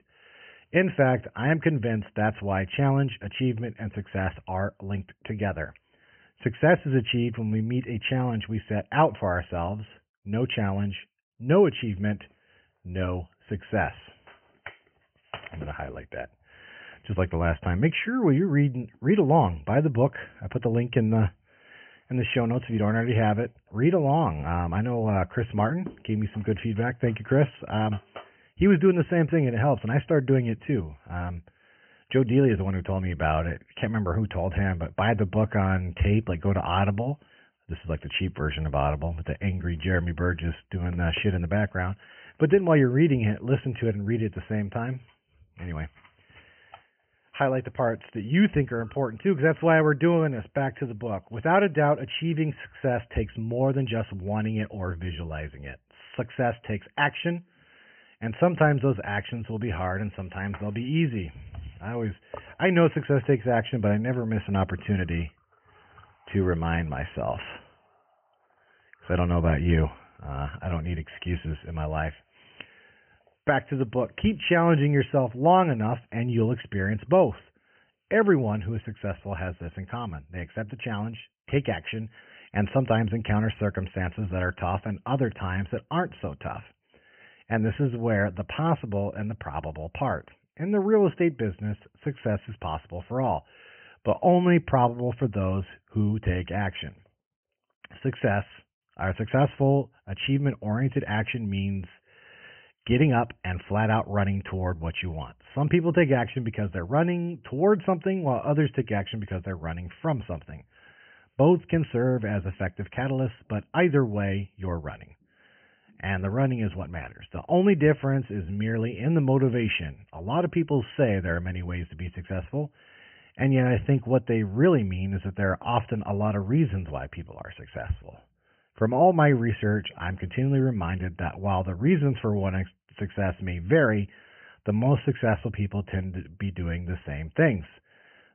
In fact, I am convinced that's why challenge, achievement, and success are linked together. Success is achieved when we meet a challenge we set out for ourselves. No challenge, no achievement, no success. I'm going to highlight that. Just like the last time. Make sure when you're reading, read along. Buy the book. I put the link in the in the show notes if you don't already have it. Read along. Um, I know uh, Chris Martin gave me some good feedback. Thank you, Chris. Um, he was doing the same thing, and it helps. And I started doing it, too. Um, Joe Dealy is the one who told me about it. I can't remember who told him, but buy the book on tape. Like, go to Audible. This is like the cheap version of Audible with the angry Jeremy Burgess doing shit in the background. But then while you're reading it, listen to it and read it at the same time. Anyway highlight the parts that you think are important too because that's why we're doing this back to the book without a doubt achieving success takes more than just wanting it or visualizing it success takes action and sometimes those actions will be hard and sometimes they'll be easy i always i know success takes action but i never miss an opportunity to remind myself because i don't know about you uh, i don't need excuses in my life Back to the book, keep challenging yourself long enough and you'll experience both. Everyone who is successful has this in common. They accept the challenge, take action, and sometimes encounter circumstances that are tough and other times that aren't so tough. And this is where the possible and the probable part. In the real estate business, success is possible for all, but only probable for those who take action. Success, our successful achievement oriented action means getting up and flat out running toward what you want. Some people take action because they're running toward something while others take action because they're running from something. Both can serve as effective catalysts, but either way, you're running. And the running is what matters. The only difference is merely in the motivation. A lot of people say there are many ways to be successful, and yet I think what they really mean is that there are often a lot of reasons why people are successful. From all my research, I'm continually reminded that while the reasons for one's success may vary, the most successful people tend to be doing the same things.